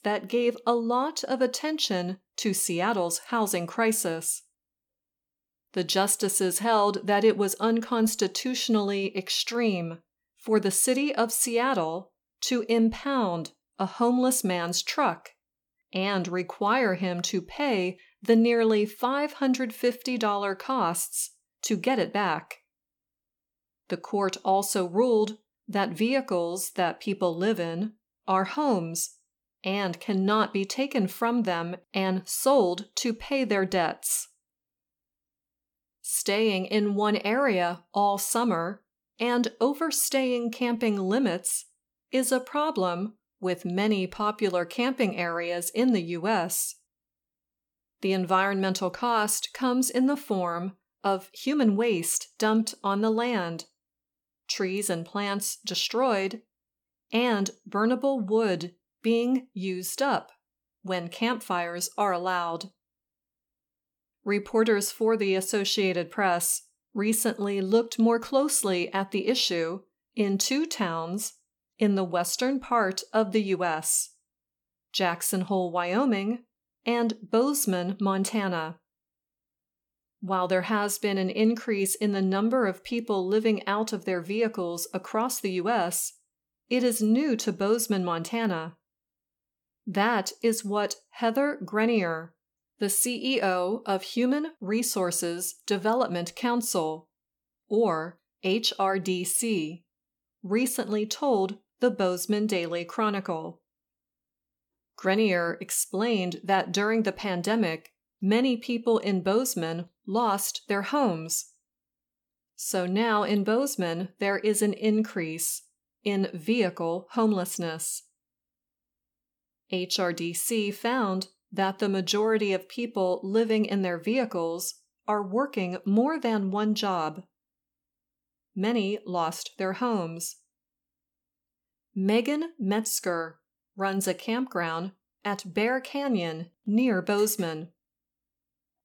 that gave a lot of attention to Seattle's housing crisis. The justices held that it was unconstitutionally extreme for the city of Seattle to impound a homeless man's truck and require him to pay. The nearly $550 costs to get it back. The court also ruled that vehicles that people live in are homes and cannot be taken from them and sold to pay their debts. Staying in one area all summer and overstaying camping limits is a problem with many popular camping areas in the U.S. The environmental cost comes in the form of human waste dumped on the land, trees and plants destroyed, and burnable wood being used up when campfires are allowed. Reporters for the Associated Press recently looked more closely at the issue in two towns in the western part of the U.S. Jackson Hole, Wyoming. And Bozeman, Montana. While there has been an increase in the number of people living out of their vehicles across the U.S., it is new to Bozeman, Montana. That is what Heather Grenier, the CEO of Human Resources Development Council, or HRDC, recently told the Bozeman Daily Chronicle. Grenier explained that during the pandemic, many people in Bozeman lost their homes. So now in Bozeman, there is an increase in vehicle homelessness. HRDC found that the majority of people living in their vehicles are working more than one job. Many lost their homes. Megan Metzger Runs a campground at Bear Canyon near Bozeman.